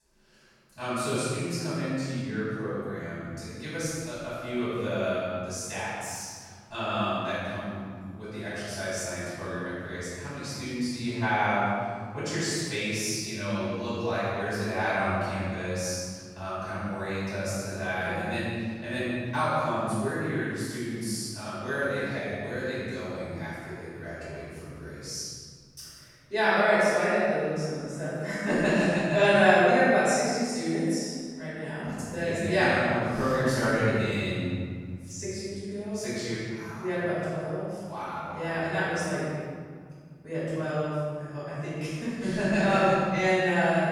Um, so, students come into your program. Give us a, a few of the, the stats um, that come with the exercise science program at Grace. How many students do you have? What's your space You know, look like? Where's it at on campus? Um, kind of orient us to that, okay. and then and then outcomes. Where do your students? Um, where are they headed? Where are they going after they graduate from Grace? Yeah. All right. So I had to look some of this up, but uh, we have about sixty students right now. That's amazing. That, yeah. What, uh, the program started in six years ago. Six years. Wow. We had about twelve. Wow. wow. Yeah. And that was like we had twelve. I hope. I think. um, and.